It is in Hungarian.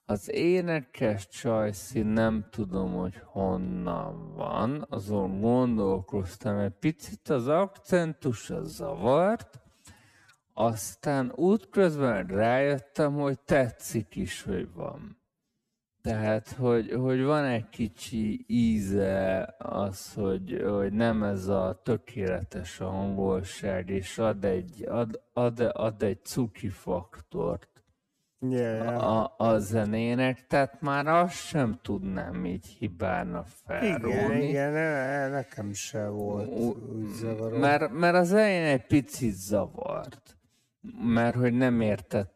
Az énekes csajszín nem tudom, hogy honnan van, azon gondolkoztam egy picit, az akcentus az zavart, aztán útközben rájöttem, hogy tetszik is, hogy van. Tehát, hogy, hogy van egy kicsi íze az, hogy, hogy nem ez a tökéletes a hangolság, és ad egy, ad, ad, ad egy cuki faktort. Yeah, yeah. a zenének, tehát már azt sem tudnám így hibán a Igen, rúni. Igen, nekem sem volt úgy zavaró. Mert, mert az elején egy picit zavart, mert hogy nem